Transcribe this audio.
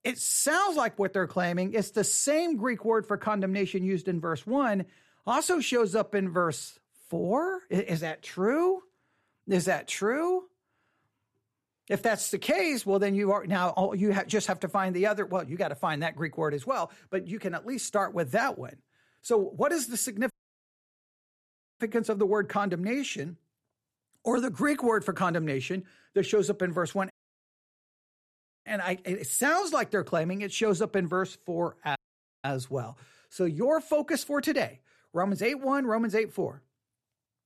It sounds like what they're claiming. It's the same Greek word for condemnation used in verse one also shows up in verse four is that true is that true if that's the case well then you are now you have, just have to find the other well you got to find that greek word as well but you can at least start with that one so what is the significance of the word condemnation or the greek word for condemnation that shows up in verse one and I, it sounds like they're claiming it shows up in verse four as well so your focus for today romans 8 1 romans 8 4